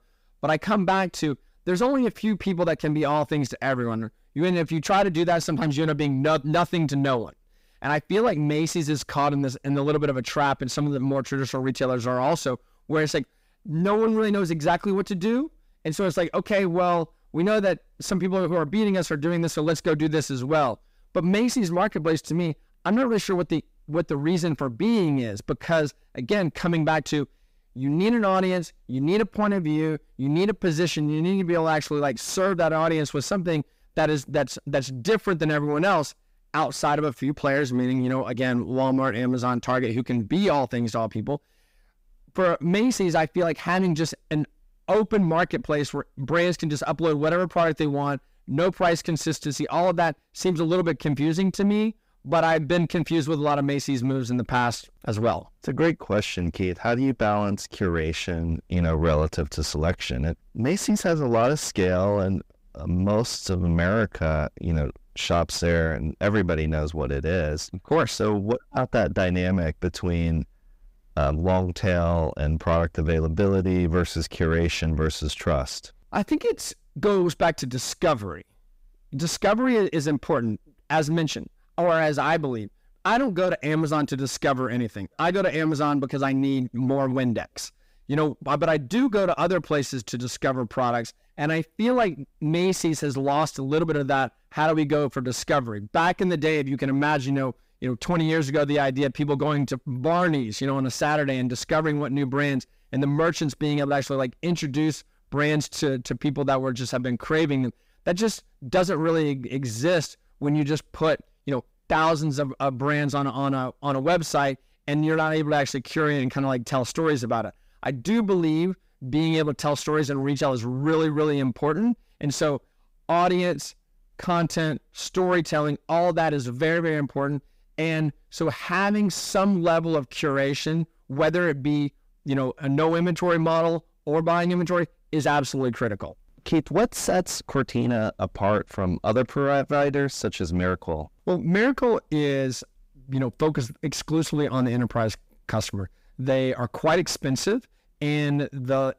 But I come back to there's only a few people that can be all things to everyone. You, And if you try to do that, sometimes you end up being no- nothing to no one. And I feel like Macy's is caught in this, in a little bit of a trap, and some of the more traditional retailers are also, where it's like, no one really knows exactly what to do. And so it's like, okay, well, we know that some people who are beating us are doing this so let's go do this as well but macy's marketplace to me i'm not really sure what the what the reason for being is because again coming back to you need an audience you need a point of view you need a position you need to be able to actually like serve that audience with something that is that's that's different than everyone else outside of a few players meaning you know again walmart amazon target who can be all things to all people for macy's i feel like having just an open marketplace where brands can just upload whatever product they want no price consistency all of that seems a little bit confusing to me but i've been confused with a lot of macy's moves in the past as well it's a great question keith how do you balance curation you know relative to selection it macy's has a lot of scale and most of america you know shops there and everybody knows what it is of course so what about that dynamic between uh, long tail and product availability versus curation versus trust? I think it goes back to discovery. Discovery is important, as mentioned, or as I believe. I don't go to Amazon to discover anything. I go to Amazon because I need more Windex, you know, but I do go to other places to discover products. And I feel like Macy's has lost a little bit of that. How do we go for discovery? Back in the day, if you can imagine, you know, you know, 20 years ago, the idea of people going to Barney's, you know, on a Saturday and discovering what new brands and the merchants being able to actually like introduce brands to, to people that were just have been craving them. That just doesn't really exist when you just put, you know, thousands of, of brands on, on, a, on a website and you're not able to actually curate and kind of like tell stories about it. I do believe being able to tell stories and retail is really, really important. And so, audience, content, storytelling, all that is very, very important and so having some level of curation whether it be you know a no inventory model or buying inventory is absolutely critical keith what sets cortina apart from other providers such as miracle well miracle is you know focused exclusively on the enterprise customer they are quite expensive and the